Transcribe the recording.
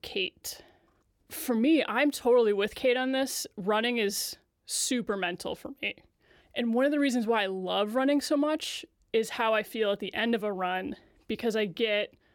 Kate. For me, I'm totally with Kate on this. Running is super mental for me. And one of the reasons why I love running so much is how I feel at the end of a run, because I get,